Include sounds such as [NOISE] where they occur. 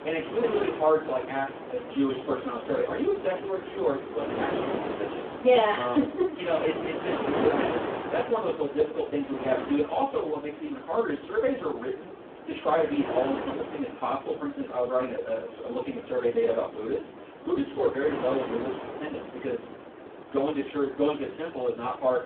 and it's really really hard to like ask a Jewish person on a survey, "Are you a secular Jew? Or are you like actually religious?" Yeah, um, [LAUGHS] you know, it's it's just that's that's one of those most difficult things that we have to do. And also, what makes it even harder is surveys are written to try to be as all encompassing as possible. For instance, I was writing a, a looking at survey data about Buddhists. Buddhists score very low on religious attendance because going to church going to a temple is not part